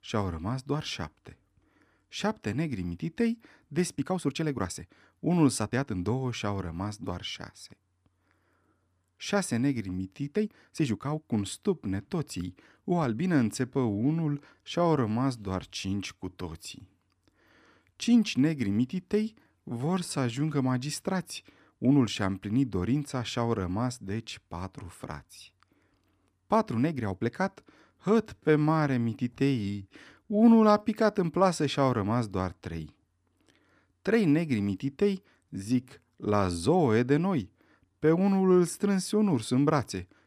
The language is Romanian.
și au rămas doar șapte. Șapte negri mititei despicau surcele groase. Unul s-a tăiat în două și au rămas doar șase. 6 negri se jucau cu un stup netoții. O albină înțepă unul și au rămas doar cinci cu toții. Cinci negri mititei vor să ajungă magistrați. Unul și-a împlinit dorința și au rămas deci patru frați. Patru negri au plecat, hăt pe mare mititei. unul a picat în plasă și au rămas doar trei. Trei negri mititei, zic, la zoe de noi, pe unul îl strâns un urs în brațe